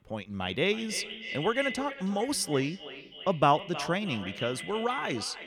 point in my days. And we're going to talk mostly about the training because we're Rise.